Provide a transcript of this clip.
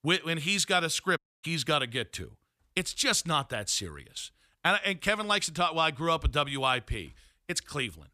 when he's got a script he's got to get to. It's just not that serious. And Kevin likes to talk. Well, I grew up at WIP. It's